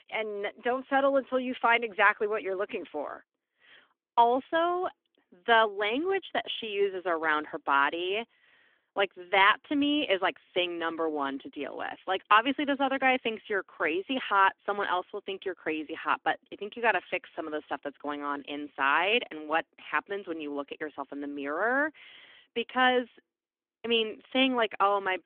And don't settle until you find exactly what you're looking for. Also, the language that she uses around her body like that to me is like thing number 1 to deal with. Like obviously this other guy thinks you're crazy hot, someone else will think you're crazy hot, but I think you got to fix some of the stuff that's going on inside and what happens when you look at yourself in the mirror because I mean, saying like oh my